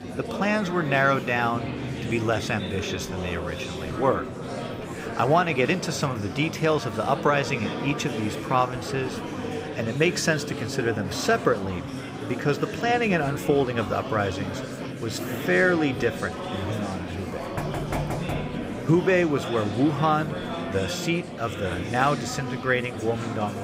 the plans were narrowed down to be less ambitious than they originally were. I want to get into some of the details of the uprising in each of these provinces, and it makes sense to consider them separately. Because the planning and unfolding of the uprisings was fairly different in Hunan and Hubei. Hubei was where Wuhan, the seat of the now disintegrating Kuomintang